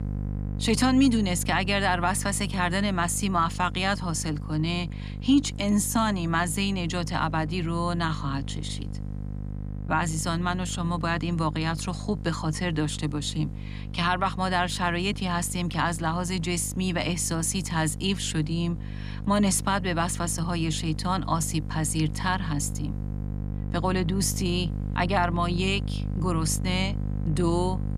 شیطان می دونست که اگر در وسوسه کردن مسیح موفقیت حاصل کنه، هیچ انسانی مزه نجات ابدی رو نخواهد چشید. و عزیزان من و شما باید این واقعیت رو خوب به خاطر داشته باشیم که هر وقت ما در شرایطی هستیم که از لحاظ جسمی و احساسی تضعیف شدیم ما نسبت به وسوسه های شیطان آسیب پذیرتر هستیم. به قول دوستی اگر ما یک گرسنه، دو